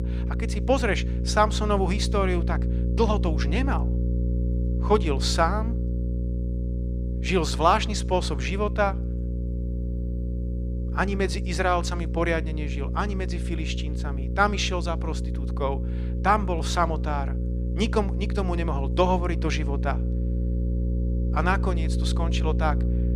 A keď si pozrieš Samsonovú históriu, tak dlho to už nemal. Chodil sám, žil zvláštny spôsob života, ani medzi Izraelcami poriadne nežil, ani medzi Filištíncami. Tam išiel za prostitútkou, tam bol samotár, Nikom, nikto mu nemohol dohovoriť do života. A nakoniec to skončilo tak,